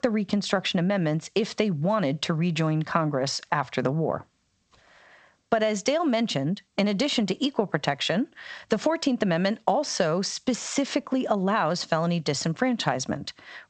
the reconstruction amendments if they wanted to rejoin congress after the war but as dale mentioned in addition to equal protection the 14th amendment also specifically allows felony disenfranchisement